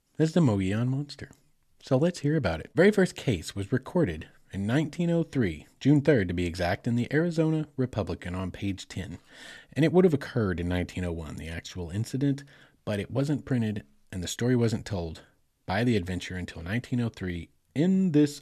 as the Mogollon monster so let's hear about it very first case was recorded in 1903 June 3rd to be exact in the Arizona Republican on page 10 and it would have occurred in 1901 the actual incident but it wasn't printed and the story wasn't told by the adventure until 1903. In this